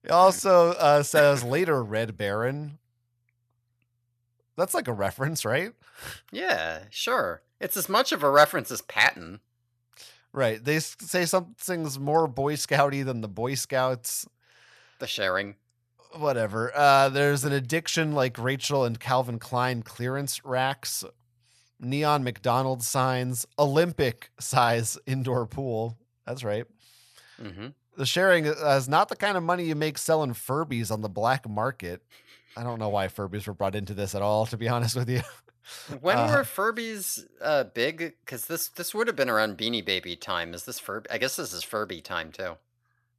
It also uh, says later, Red Baron. That's like a reference, right? Yeah, sure. It's as much of a reference as Patton. Right? They say something's more Boy Scouty than the Boy Scouts. The sharing, whatever. Uh, there's an addiction like Rachel and Calvin Klein clearance racks neon mcdonald signs olympic size indoor pool that's right mm-hmm. the sharing is not the kind of money you make selling furbies on the black market i don't know why furbies were brought into this at all to be honest with you when uh, were furbies uh, big because this this would have been around beanie baby time is this furby? i guess this is furby time too